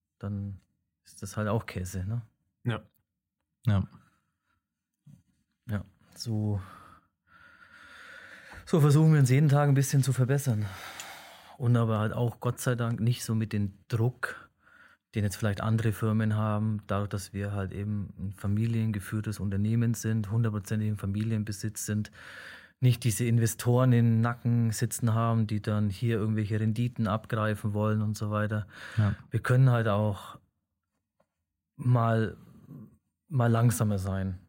dann. Das ist halt auch Käse. Ne? Ja. Ja. Ja. So, so versuchen wir uns jeden Tag ein bisschen zu verbessern. Und aber halt auch Gott sei Dank nicht so mit dem Druck, den jetzt vielleicht andere Firmen haben, dadurch, dass wir halt eben ein familiengeführtes Unternehmen sind, hundertprozentig im Familienbesitz sind, nicht diese Investoren im Nacken sitzen haben, die dann hier irgendwelche Renditen abgreifen wollen und so weiter. Ja. Wir können halt auch mal mal langsamer sein.